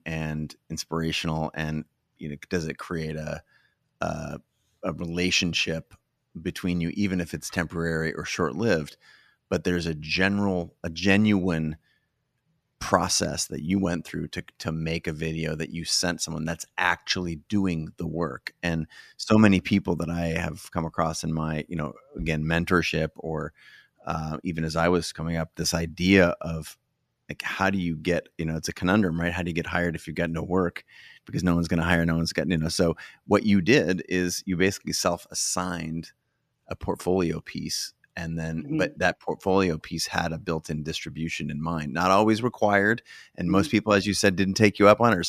and inspirational and you know does it create a a, a relationship between you even if it's temporary or short-lived but there's a general a genuine Process that you went through to, to make a video that you sent someone that's actually doing the work. And so many people that I have come across in my, you know, again, mentorship or uh, even as I was coming up, this idea of like, how do you get, you know, it's a conundrum, right? How do you get hired if you've got no work? Because no one's going to hire, no one's getting, you know. So what you did is you basically self assigned a portfolio piece. And then but that portfolio piece had a built-in distribution in mind. Not always required. And most people, as you said, didn't take you up on it or